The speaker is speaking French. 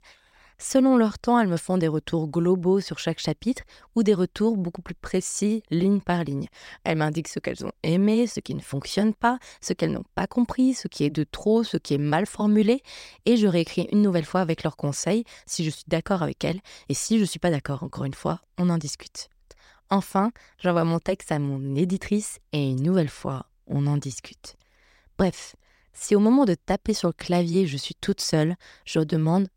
Selon leur temps, elles me font des retours globaux sur chaque chapitre ou des retours beaucoup plus précis ligne par ligne. Elles m'indiquent ce qu'elles ont aimé, ce qui ne fonctionne pas, ce qu'elles n'ont pas compris, ce qui est de trop, ce qui est mal formulé, et je réécris une nouvelle fois avec leurs conseils si je suis d'accord avec elles, et si je ne suis pas d'accord, encore une fois, on en discute. Enfin, j'envoie mon texte à mon éditrice et une nouvelle fois, on en discute. Bref, si au moment de taper sur le clavier, je suis toute seule, je demande